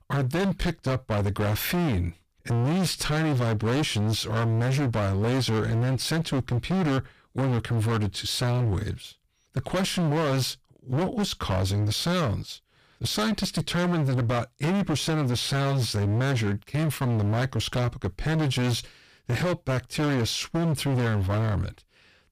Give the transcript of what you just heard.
are then picked up by the graphene. And these tiny vibrations are measured by a laser and then sent to a computer where they're converted to sound waves. The question was what was causing the sounds? The scientists determined that about 80% of the sounds they measured came from the microscopic appendages that help bacteria swim through their environment.